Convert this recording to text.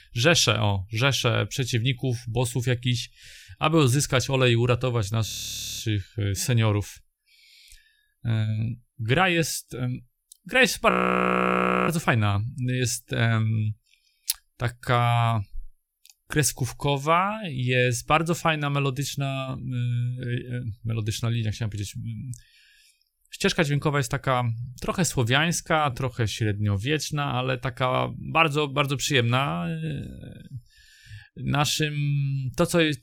Rzesze, o, rzesze przeciwników, bossów jakichś, aby uzyskać olej i uratować naszych seniorów. Yy, gra jest. Yy, gra jest bardzo fajna. Jest yy, taka. Kreskówkowa jest bardzo fajna, melodyczna, yy, melodyczna linia, chciałem powiedzieć. Ścieżka dźwiękowa jest taka trochę słowiańska, trochę średniowieczna, ale taka bardzo, bardzo przyjemna. Naszym. To, co,